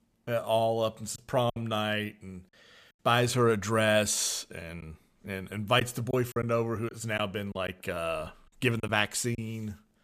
all up and says prom night and buys her a dress and and invites the boyfriend over who has now been like uh given the vaccine